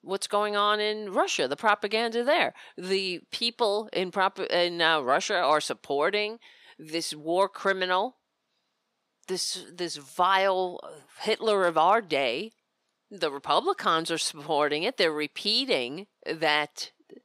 what's going on in Russia, the propaganda there. The people in, prop- in uh, Russia are supporting this war criminal. This this vile Hitler of our day, the Republicans are supporting it. They're repeating that